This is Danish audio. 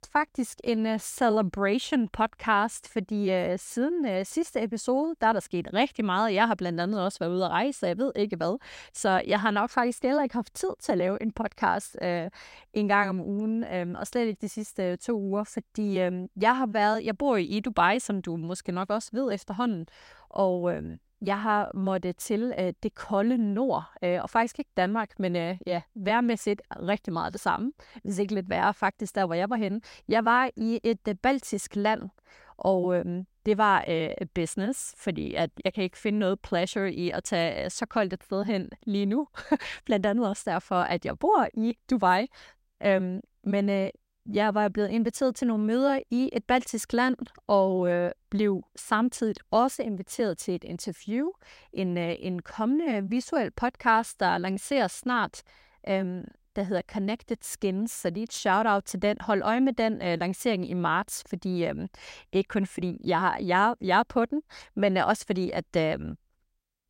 faktisk en uh, celebration podcast, fordi uh, siden uh, sidste episode, der er der sket rigtig meget. Jeg har blandt andet også været ude at rejse, og jeg ved ikke hvad. Så jeg har nok faktisk heller ikke haft tid til at lave en podcast uh, en gang om ugen, um, og slet ikke de sidste to uger. Fordi um, jeg har været, jeg bor i Dubai, som du måske nok også ved efterhånden, og... Um jeg har måttet til øh, det kolde nord, øh, og faktisk ikke Danmark, men øh, ja, værmæssigt rigtig meget det samme, hvis ikke lidt værre faktisk, der hvor jeg var henne. Jeg var i et øh, baltisk land, og øh, det var øh, business, fordi at jeg kan ikke finde noget pleasure i at tage øh, så koldt et sted hen lige nu, blandt andet også derfor, at jeg bor i Dubai, øh, men... Øh, Ja, var jeg var blevet inviteret til nogle møder i et baltisk land og øh, blev samtidig også inviteret til et interview i en, øh, en kommende visuel podcast, der lanceres snart, øh, der hedder Connected Skins. Så det er et shout-out til den. Hold øje med den øh, lancering i marts, fordi øh, ikke kun fordi jeg, har, jeg, jeg er på den, men også fordi at øh,